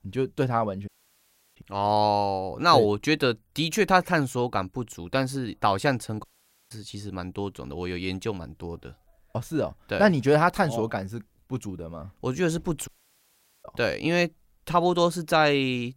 你就对它完全情。哦，那我觉得的确它探索感不足，但是导向成功式其实蛮多种的，我有研究蛮多的。哦，是哦，对。那你觉得它探索感是不足的吗？我觉得是不足哦，对，因为差不多是在